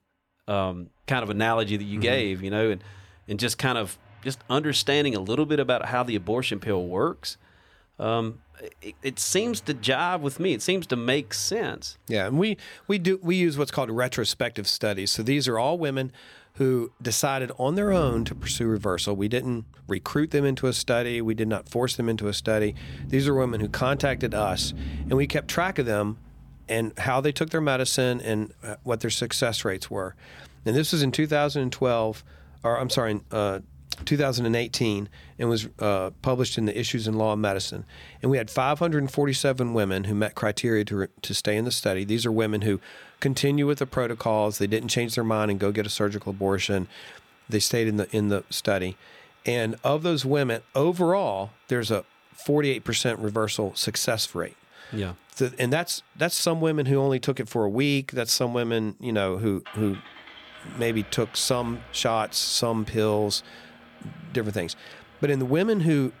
Um, kind of analogy that you mm-hmm. gave, you know, and and just kind of just understanding a little bit about how the abortion pill works, um, it, it seems to jive with me. It seems to make sense. Yeah, and we, we do we use what's called retrospective studies. So these are all women who decided on their own to pursue reversal. We didn't recruit them into a study. We did not force them into a study. These are women who contacted us, and we kept track of them and how they took their medicine and what their success rates were. And this was in 2012, or I'm sorry, in, uh, 2018, and was uh, published in the Issues in Law of Medicine. And we had 547 women who met criteria to, re- to stay in the study. These are women who continue with the protocols. They didn't change their mind and go get a surgical abortion. They stayed in the in the study. And of those women, overall, there's a 48% reversal success rate. Yeah. So, and that's that's some women who only took it for a week, that's some women, you know, who who maybe took some shots, some pills, different things. But in the women who